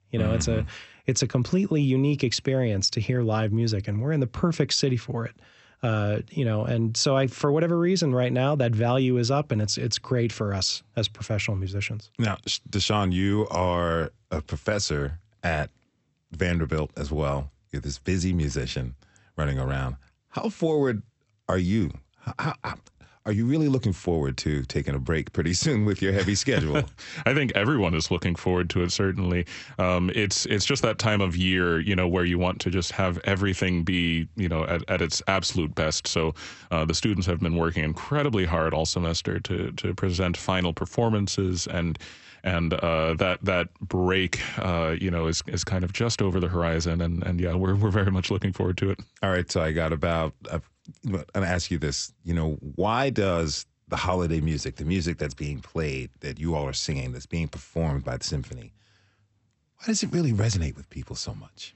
you know mm-hmm. it's a it's a completely unique experience to hear live music and we're in the perfect city for it uh, you know, and so I, for whatever reason, right now that value is up, and it's it's great for us as professional musicians. Now, Deshaun, you are a professor at Vanderbilt as well. You're this busy musician, running around. How forward are you? How—, how, how- are you really looking forward to taking a break pretty soon with your heavy schedule? I think everyone is looking forward to it. Certainly, um, it's it's just that time of year, you know, where you want to just have everything be, you know, at, at its absolute best. So uh, the students have been working incredibly hard all semester to to present final performances, and and uh, that that break, uh, you know, is, is kind of just over the horizon. And, and yeah, we're, we're very much looking forward to it. All right, So I got about. A I'm gonna ask you this: You know, why does the holiday music, the music that's being played, that you all are singing, that's being performed by the symphony? Why does it really resonate with people so much?